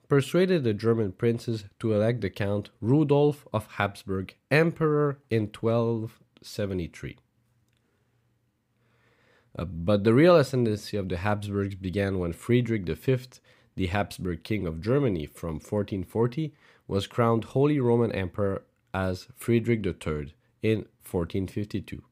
persuaded the German princes to elect the Count Rudolf of Habsburg Emperor in twelve seventy three. But the real ascendancy of the Habsburgs began when Friedrich V, the Habsburg King of Germany from fourteen forty, was crowned Holy Roman Emperor as Friedrich III in fourteen fifty two.